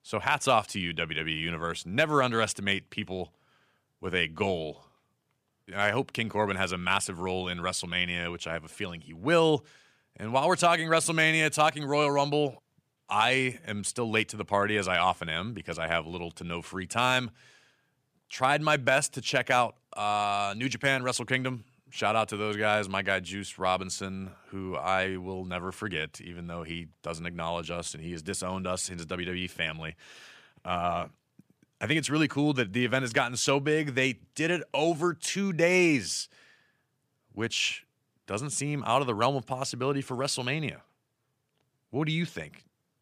So hats off to you, WWE Universe. Never underestimate people with a goal. I hope King Corbin has a massive role in WrestleMania, which I have a feeling he will. And while we're talking WrestleMania, talking Royal Rumble, I am still late to the party as I often am because I have little to no free time. Tried my best to check out uh, New Japan, Wrestle Kingdom. Shout out to those guys. My guy, Juice Robinson, who I will never forget, even though he doesn't acknowledge us and he has disowned us in his WWE family. Uh, I think it's really cool that the event has gotten so big. They did it over two days, which. Doesn't seem out of the realm of possibility for WrestleMania. What do you think?